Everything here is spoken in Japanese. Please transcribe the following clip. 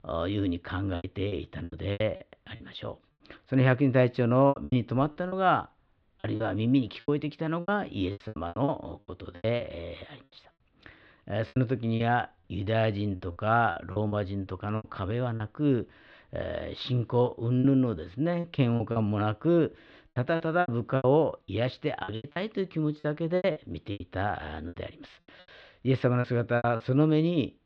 いうふうに考えていたのでありましょう。その百人隊長の身に留まったのがあるいは耳に聞こえてきたのがイエス様のことでありました。その時にはユダヤ人とかローマ人とかの壁はなく信仰うのですの、ね、嫌悪感もなくただただ部下を癒してあげたいという気持ちだけで見ていたのでありますイエス様の姿はその目に